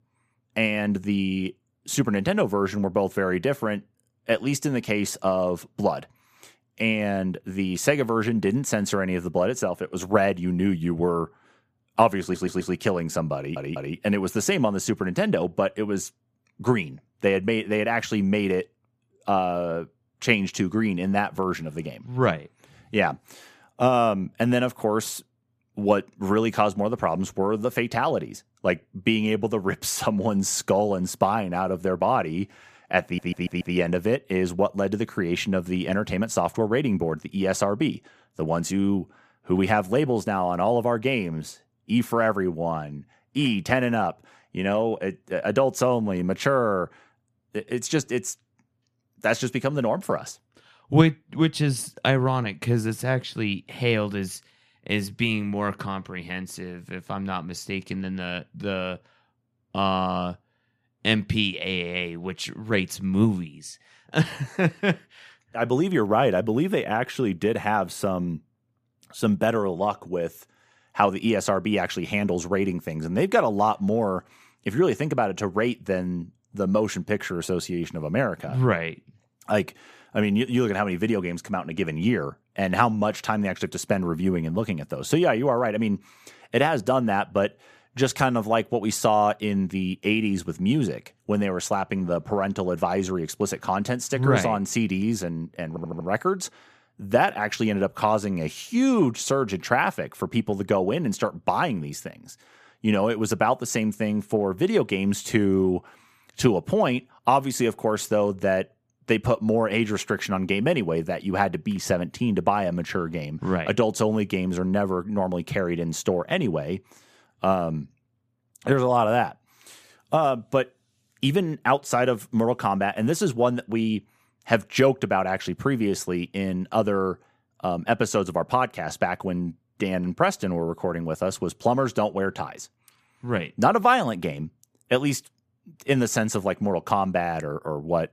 and the Super Nintendo version were both very different, at least in the case of blood, and the Sega version didn't censor any of the blood itself it was red, you knew you were obviously killing somebody and it was the same on the Super Nintendo but it was green they had made they had actually made it uh change to green in that version of the game right yeah um and then of course what really caused more of the problems were the fatalities like being able to rip someone's skull and spine out of their body at the end of it is what led to the creation of the entertainment software rating board the ESRB the ones who who we have labels now on all of our games E for everyone E ten and up, you know, it, adults only, mature. It, it's just, it's that's just become the norm for us, which which is ironic because it's actually hailed as as being more comprehensive, if I'm not mistaken, than the the uh MPAA, which rates movies. I believe you're right. I believe they actually did have some some better luck with. How the ESRB actually handles rating things. And they've got a lot more, if you really think about it, to rate than the Motion Picture Association of America. Right. Like, I mean, you, you look at how many video games come out in a given year and how much time they actually have to spend reviewing and looking at those. So yeah, you are right. I mean, it has done that, but just kind of like what we saw in the 80s with music when they were slapping the parental advisory explicit content stickers right. on CDs and and records that actually ended up causing a huge surge in traffic for people to go in and start buying these things you know it was about the same thing for video games to to a point obviously of course though that they put more age restriction on game anyway that you had to be 17 to buy a mature game right adults only games are never normally carried in store anyway um there's a lot of that uh but even outside of mortal kombat and this is one that we have joked about actually previously in other um, episodes of our podcast back when Dan and Preston were recording with us was Plumbers Don't Wear Ties. Right. Not a violent game, at least in the sense of like Mortal Kombat or or what